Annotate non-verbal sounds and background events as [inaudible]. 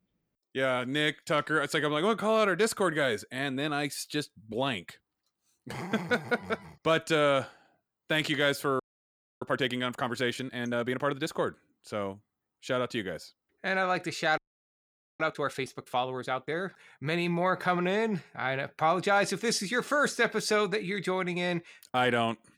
yeah, Nick, Tucker. It's like, I'm like, i going to call out our Discord guys. And then I just blank. [laughs] [laughs] but uh thank you guys for partaking of conversation and uh, being a part of the Discord. So shout out to you guys. And I'd like to shout out to our Facebook followers out there. Many more coming in. I apologize if this is your first episode that you're joining in. I don't.